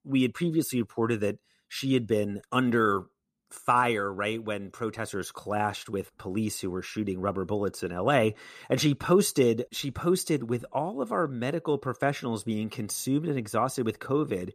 We had previously reported that she had been under fire, right when protesters clashed with police who were shooting rubber bullets in LA. and she posted she posted, with all of our medical professionals being consumed and exhausted with COVID,